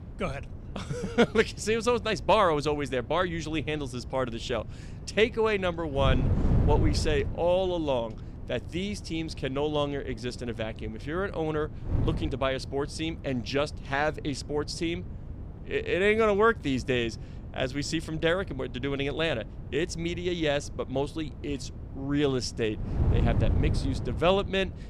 Go ahead. See, it was always nice. Bar was always there. Bar usually handles this part of the show. Takeaway number one what we say all along that these teams can no longer exist in a vacuum. If you're an owner looking to buy a sports team and just have a sports team, it ain't going to work these days. As we see from Derek and what they're doing in Atlanta, it's media, yes, but mostly it's real estate. They have that mixed use development.